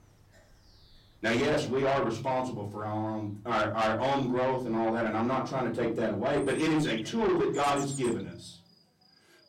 Now, yes, we are responsible for our own, our, our own growth and all that, and I'm not trying to take that away, but it is a tool that God has given us